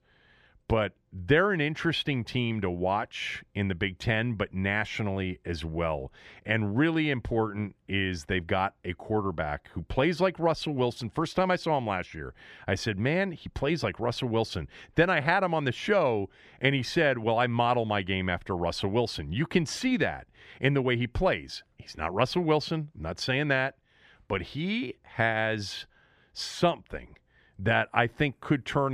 But they're an interesting team to watch in the Big Ten, but nationally as well. And really important is they've got a quarterback who plays like Russell Wilson. First time I saw him last year, I said, Man, he plays like Russell Wilson. Then I had him on the show, and he said, Well, I model my game after Russell Wilson. You can see that in the way he plays. He's not Russell Wilson. I'm not saying that, but he has something. That I think could turn